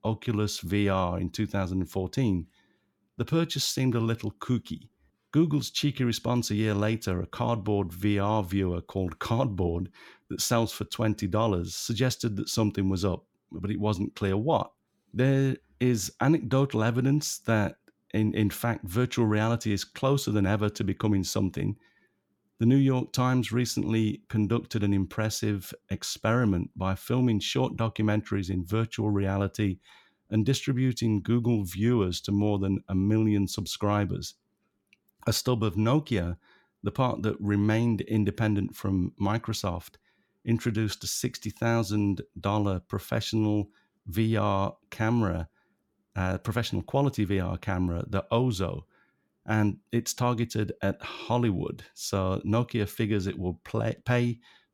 Oculus VR in 2014, the purchase seemed a little kooky. Google's cheeky response a year later, a cardboard VR viewer called Cardboard that sells for $20, suggested that something was up, but it wasn't clear what. There is anecdotal evidence that in, in fact, virtual reality is closer than ever to becoming something. The New York Times recently conducted an impressive experiment by filming short documentaries in virtual reality and distributing Google viewers to more than a million subscribers. A stub of Nokia, the part that remained independent from Microsoft, introduced a $60,000 professional VR camera. A uh, professional quality VR camera, the Ozo, and it's targeted at Hollywood. So Nokia figures it will play, pay